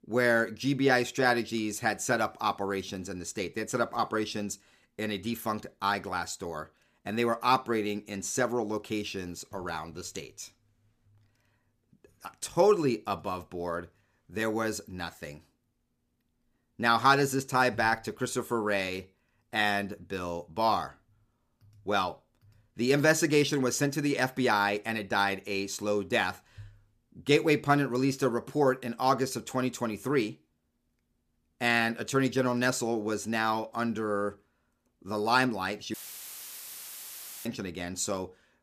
where GBI strategies had set up operations in the state. They had set up operations in a defunct eyeglass store, and they were operating in several locations around the state. Totally above board, there was nothing. Now, how does this tie back to Christopher Ray and Bill Barr? Well, the investigation was sent to the FBI and it died a slow death. Gateway Pundit released a report in August of 2023, and Attorney General Nessel was now under the limelight. She attention again. So